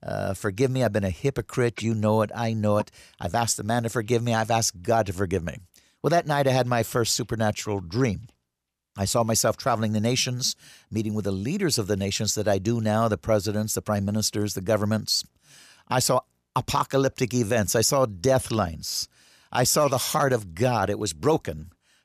Uh, forgive me. I've been a hypocrite. You know it. I know it. I've asked the man to forgive me. I've asked God to forgive me. Well, that night I had my first supernatural dream. I saw myself traveling the nations, meeting with the leaders of the nations that I do now, the presidents, the prime ministers, the governments. I saw apocalyptic events. I saw death lines. I saw the heart of God. It was broken.